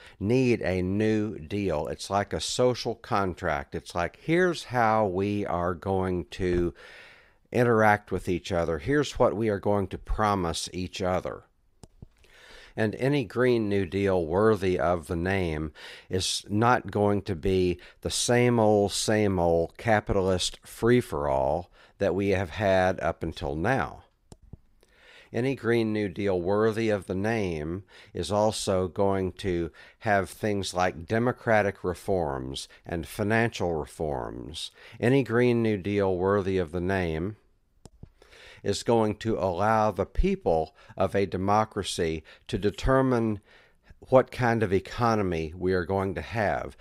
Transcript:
need a new deal. It's like a social contract, it's like here's how we are going to interact with each other, here's what we are going to promise each other. And any Green New Deal worthy of the name is not going to be the same old, same old capitalist free for all that we have had up until now. Any Green New Deal worthy of the name is also going to have things like democratic reforms and financial reforms. Any Green New Deal worthy of the name. Is going to allow the people of a democracy to determine what kind of economy we are going to have,